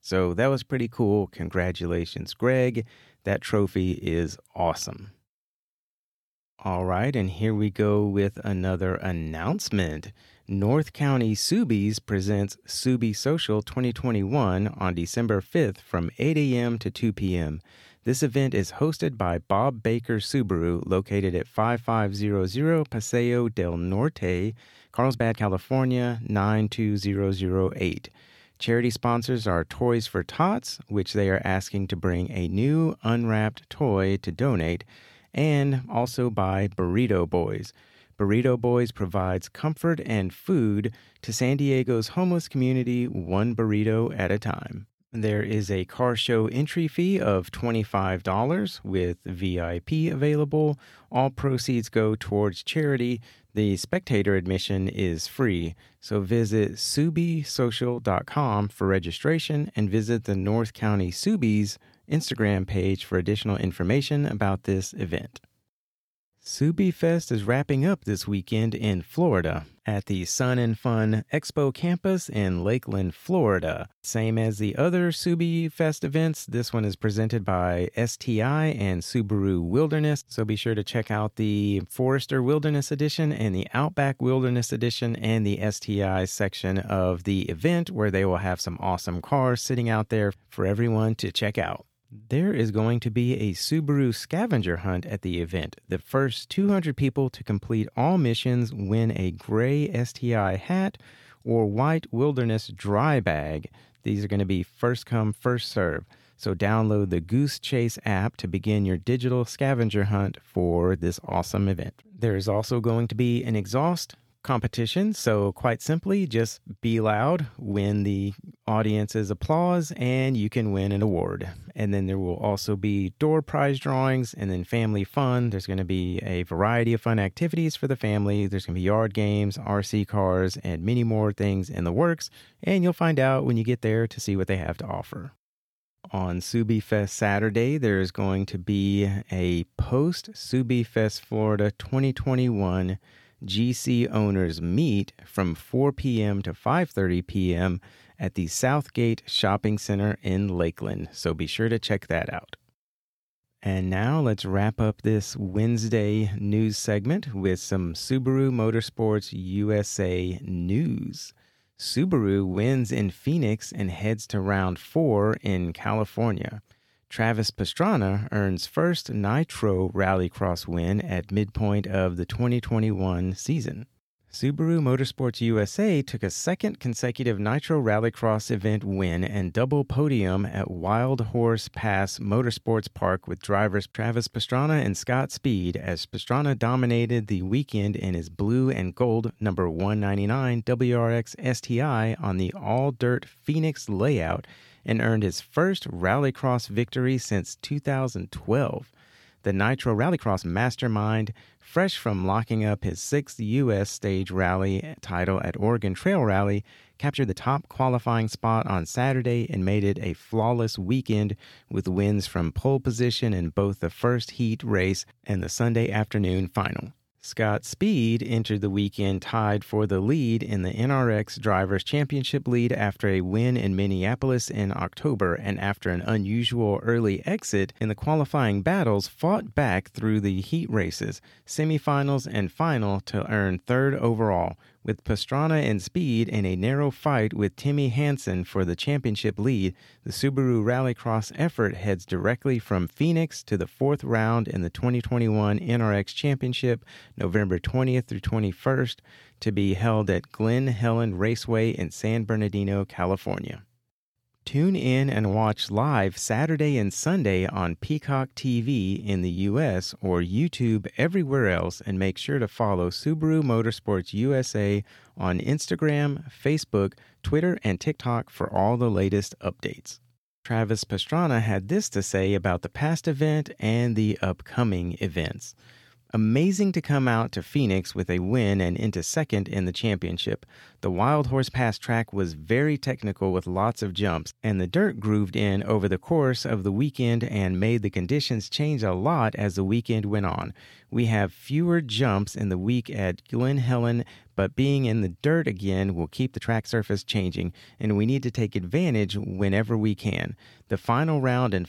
So that was pretty cool. Congratulations, Greg. That trophy is awesome. All right, and here we go with another announcement. North County Subies presents Subie Social 2021 on December 5th from 8 a.m. to 2 p.m. This event is hosted by Bob Baker Subaru, located at 5500 Paseo del Norte, Carlsbad, California 92008. Charity sponsors are Toys for Tots, which they are asking to bring a new unwrapped toy to donate, and also by Burrito Boys. Burrito Boys provides comfort and food to San Diego's homeless community one burrito at a time. There is a car show entry fee of $25 with VIP available. All proceeds go towards charity. The spectator admission is free, so visit Subisocial.com for registration and visit the North County Subis Instagram page for additional information about this event. Subi Fest is wrapping up this weekend in Florida at the Sun and Fun Expo Campus in Lakeland, Florida. Same as the other Subi Fest events, this one is presented by STI and Subaru Wilderness. So be sure to check out the Forester Wilderness Edition and the Outback Wilderness Edition and the STI section of the event, where they will have some awesome cars sitting out there for everyone to check out. There is going to be a Subaru scavenger hunt at the event. The first 200 people to complete all missions win a gray STI hat or white wilderness dry bag. These are going to be first come, first serve. So, download the Goose Chase app to begin your digital scavenger hunt for this awesome event. There is also going to be an exhaust. Competition. So, quite simply, just be loud, win the audience's applause, and you can win an award. And then there will also be door prize drawings and then family fun. There's going to be a variety of fun activities for the family. There's going to be yard games, RC cars, and many more things in the works. And you'll find out when you get there to see what they have to offer. On SUBI Fest Saturday, there is going to be a post SUBI Fest Florida 2021. GC Owners Meet from 4 p.m. to 5:30 p.m. at the Southgate Shopping Center in Lakeland, so be sure to check that out. And now let's wrap up this Wednesday news segment with some Subaru Motorsports USA news. Subaru wins in Phoenix and heads to Round 4 in California. Travis Pastrana earns first Nitro Rallycross win at midpoint of the 2021 season. Subaru Motorsports USA took a second consecutive Nitro Rallycross event win and double podium at Wild Horse Pass Motorsports Park with drivers Travis Pastrana and Scott Speed. As Pastrana dominated the weekend in his blue and gold number 199 WRX STI on the all dirt Phoenix layout and earned his first Rallycross victory since 2012. The Nitro Rallycross Mastermind, fresh from locking up his sixth U.S. stage rally title at Oregon Trail Rally, captured the top qualifying spot on Saturday and made it a flawless weekend with wins from pole position in both the first heat race and the Sunday afternoon final. Scott Speed entered the weekend tied for the lead in the NRX Drivers Championship lead after a win in Minneapolis in October and after an unusual early exit in the qualifying battles fought back through the heat races, semifinals and final to earn third overall with pastrana and speed in a narrow fight with timmy hansen for the championship lead the subaru rallycross effort heads directly from phoenix to the fourth round in the 2021 nrx championship november 20th through 21st to be held at glen helen raceway in san bernardino california Tune in and watch live Saturday and Sunday on Peacock TV in the US or YouTube everywhere else. And make sure to follow Subaru Motorsports USA on Instagram, Facebook, Twitter, and TikTok for all the latest updates. Travis Pastrana had this to say about the past event and the upcoming events. Amazing to come out to Phoenix with a win and into second in the championship. The wild horse pass track was very technical with lots of jumps, and the dirt grooved in over the course of the weekend and made the conditions change a lot as the weekend went on. We have fewer jumps in the week at Glen Helen. But being in the dirt again will keep the track surface changing, and we need to take advantage whenever we can. The final round in